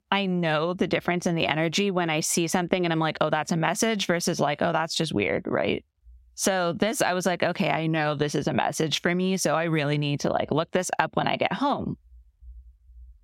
I know the difference in the energy when I see something and I'm like, oh, that's a message versus like, oh, that's just weird. Right. So this, I was like, okay, I know this is a message for me. So I really need to like look this up when I get home.